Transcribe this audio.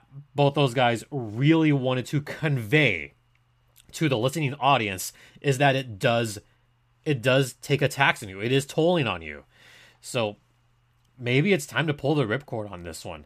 both those guys really wanted to convey to the listening audience is that it does it does take a tax on you it is tolling on you so maybe it's time to pull the ripcord on this one